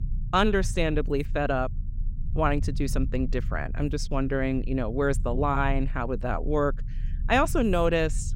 understandably fed up? Wanting to do something different. I'm just wondering, you know, where's the line? How would that work? I also noticed